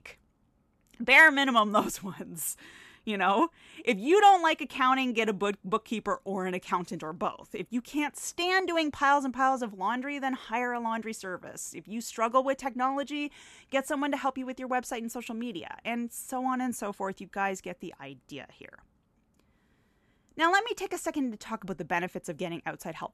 bare minimum those ones you know, if you don't like accounting, get a book, bookkeeper or an accountant or both. If you can't stand doing piles and piles of laundry, then hire a laundry service. If you struggle with technology, get someone to help you with your website and social media, and so on and so forth. You guys get the idea here. Now, let me take a second to talk about the benefits of getting outside